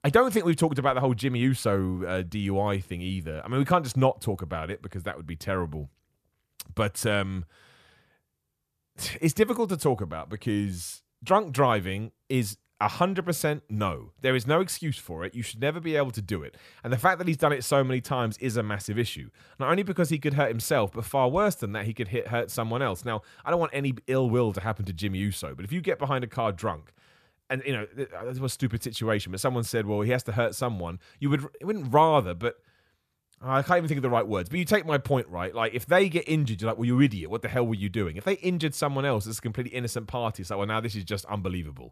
I don't think we've talked about the whole Jimmy Uso uh, DUI thing either. I mean, we can't just not talk about it because that would be terrible. But um, it's difficult to talk about because drunk driving is 100% no. There is no excuse for it. You should never be able to do it. And the fact that he's done it so many times is a massive issue. Not only because he could hurt himself, but far worse than that, he could hit hurt someone else. Now, I don't want any ill will to happen to Jimmy Uso, but if you get behind a car drunk, and you know, this was a stupid situation. But someone said, "Well, he has to hurt someone." You would wouldn't rather, but I can't even think of the right words. But you take my point, right? Like if they get injured, you're like, "Well, you are idiot! What the hell were you doing?" If they injured someone else, it's a completely innocent party. So, like, well, now this is just unbelievable,